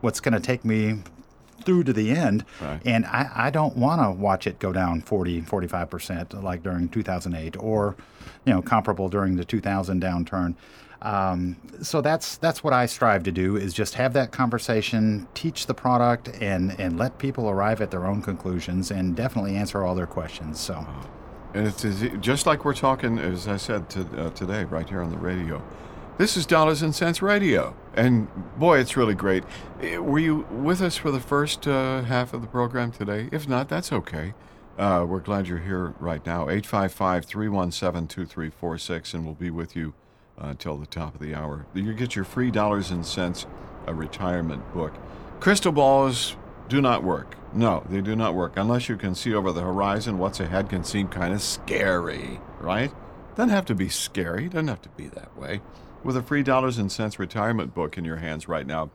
what's going to take me through to the end. Right. And I, I don't want to watch it go down 40, 45 percent like during 2008 or, you know, comparable during the 2000 downturn. Um, so that's that's what I strive to do is just have that conversation, teach the product, and and let people arrive at their own conclusions and definitely answer all their questions. So. Uh-huh. And it's just like we're talking, as I said to, uh, today, right here on the radio. This is Dollars and Cents Radio. And boy, it's really great. Were you with us for the first uh, half of the program today? If not, that's okay. Uh, we're glad you're here right now. 855 317 2346, and we'll be with you uh, until the top of the hour. You get your free Dollars and Cents Retirement Book. Crystal Balls. Do not work. No, they do not work. Unless you can see over the horizon, what's ahead can seem kind of scary, right? Doesn't have to be scary. Doesn't have to be that way. With a free dollars and cents retirement book in your hands right now,